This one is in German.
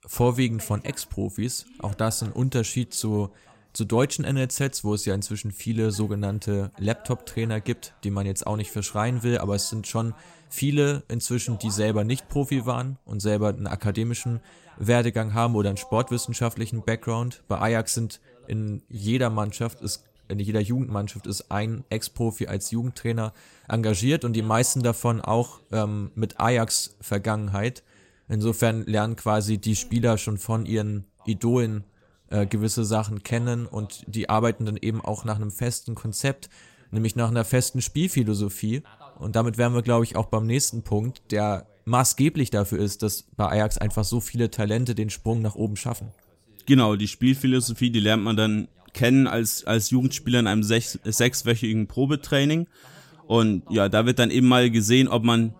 vorwiegend von Ex-Profis, auch das ist ein Unterschied zu zu deutschen Nlzs, wo es ja inzwischen viele sogenannte Laptop-Trainer gibt, die man jetzt auch nicht verschreien will, aber es sind schon viele inzwischen, die selber nicht Profi waren und selber einen akademischen Werdegang haben oder einen sportwissenschaftlichen Background. Bei Ajax sind in jeder Mannschaft ist in jeder Jugendmannschaft ist ein Ex-Profi als Jugendtrainer engagiert und die meisten davon auch ähm, mit Ajax Vergangenheit. Insofern lernen quasi die Spieler schon von ihren Idolen äh, gewisse Sachen kennen und die arbeiten dann eben auch nach einem festen Konzept, nämlich nach einer festen Spielphilosophie. Und damit wären wir, glaube ich, auch beim nächsten Punkt, der maßgeblich dafür ist, dass bei Ajax einfach so viele Talente den Sprung nach oben schaffen. Genau, die Spielphilosophie, die lernt man dann kennen als, als Jugendspieler in einem sechs-, sechswöchigen Probetraining. Und ja, da wird dann eben mal gesehen, ob man